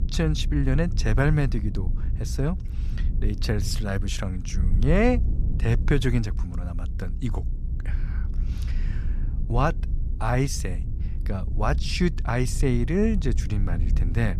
2011년에 재발매되기도 했어요 레이첼스 라이브 실황 중에 대표적인 작품으로 남았던 이곡 What I Say 그러니까 What Should I Say를 이제 줄인 말일 텐데